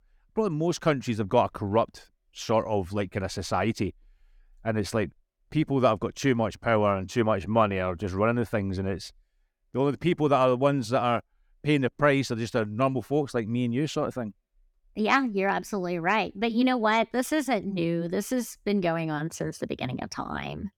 Probably most countries have got a corrupt sort of like kind of society, and it's like people that have got too much power and too much money are just running the things, and it's the only people that are the ones that are paying the price are just the normal folks like me and you, sort of thing. Yeah, you're absolutely right. But you know what? This isn't new. This has been going on since the beginning of time.